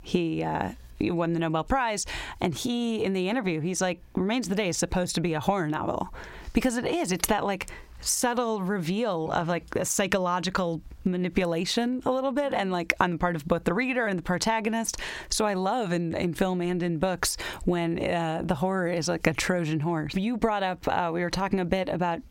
he, uh, he won the nobel prize and he in the interview he's like remains of the day is supposed to be a horror novel because it is it's that like subtle reveal of like a psychological Manipulation a little bit, and like on the part of both the reader and the protagonist, so I love in, in film and in books when uh, the horror is like a Trojan horse. You brought up uh, we were talking a bit about